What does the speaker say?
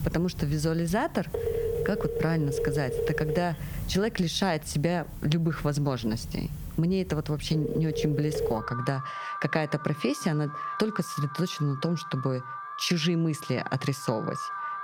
Потому что визуализатор, как вот правильно сказать, это когда человек лишает себя любых возможностей. Мне это вот вообще не очень близко, когда какая-то профессия, она только сосредоточена на том, чтобы чужие мысли отрисовывать.